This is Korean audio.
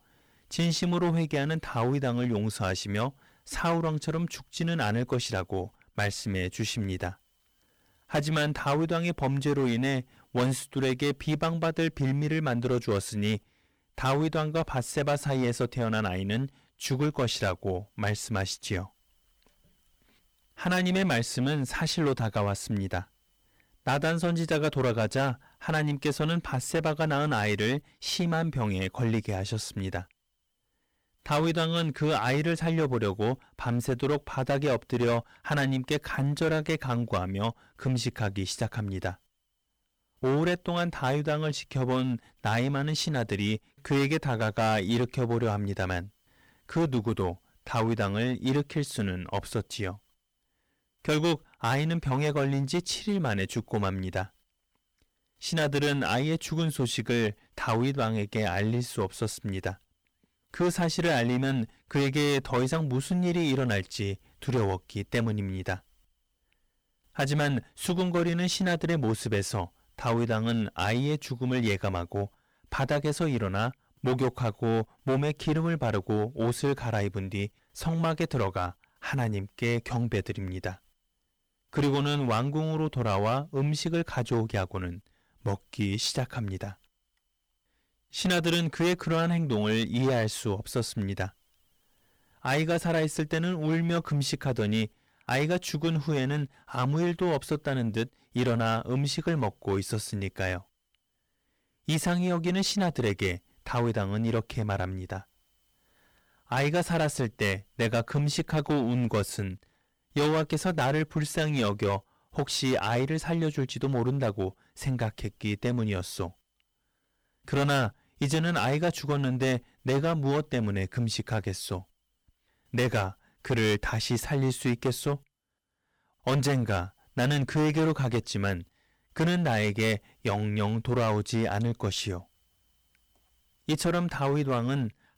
진심으로 회개하는 다위당을 용서하시며 사울왕처럼 죽지는 않을 것이라고 말씀해 주십니다. 하지만 다위당의 범죄로 인해 원수들에게 비방받을 빌미를 만들어 주었으니 다윗왕과 바세바 사이에서 태어난 아이는 죽을 것이라고 말씀하시지요. 하나님의 말씀은 사실로 다가왔습니다. 나단 선지자가 돌아가자 하나님께서는 바세바가 낳은 아이를 심한 병에 걸리게 하셨습니다. 다윗왕은 그 아이를 살려보려고 밤새도록 바닥에 엎드려 하나님께 간절하게 간구하며 금식하기 시작합니다. 오랫동안 다윗 왕을 지켜본 나이 많은 신하들이 그에게 다가가 일으켜 보려 합니다만 그 누구도 다윗 왕을 일으킬 수는 없었지요. 결국 아이는 병에 걸린 지 7일 만에 죽고 맙니다. 신하들은 아이의 죽은 소식을 다윗 왕에게 알릴 수 없었습니다. 그 사실을 알리면 그에게 더 이상 무슨 일이 일어날지 두려웠기 때문입니다. 하지만 수군거리는 신하들의 모습에서 다윗당은 아이의 죽음을 예감하고 바닥에서 일어나 목욕하고 몸에 기름을 바르고 옷을 갈아입은 뒤 성막에 들어가 하나님께 경배드립니다. 그리고는 왕궁으로 돌아와 음식을 가져오게 하고는 먹기 시작합니다. 신하들은 그의 그러한 행동을 이해할 수 없었습니다. 아이가 살아 있을 때는 울며 금식하더니 아이가 죽은 후에는 아무 일도 없었다는 듯. 일어나 음식을 먹고 있었으니까요. 이상이 여기는 신하들에게 다윗당은 이렇게 말합니다. 아이가 살았을 때 내가 금식하고 운 것은 여호와께서 나를 불쌍히 여겨 혹시 아이를 살려줄지도 모른다고 생각했기 때문이었소. 그러나 이제는 아이가 죽었는데 내가 무엇 때문에 금식하겠소? 내가 그를 다시 살릴 수 있겠소? 언젠가 나는 그에게로 가겠지만 그는 나에게 영영 돌아오지 않을 것이요. 이처럼 다윗 왕은